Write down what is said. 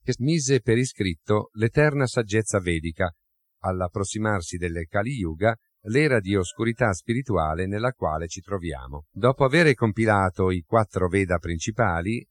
che mise per iscritto l'eterna saggezza vedica all'approssimarsi delle Kali Yuga, l'era di oscurità spirituale nella quale ci troviamo. Dopo aver compilato i quattro Veda principali,